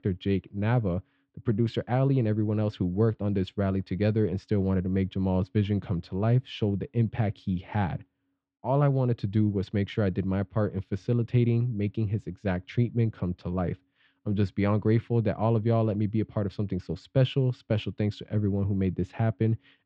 Jake Nava, the producer Ali, and everyone else who worked on this rally together and still wanted to make Jamal's vision come to life showed the impact he had. All I wanted to do was make sure I did my part in facilitating making his exact treatment come to life. I'm just beyond grateful that all of y'all let me be a part of something so special. Special thanks to everyone who made this happen,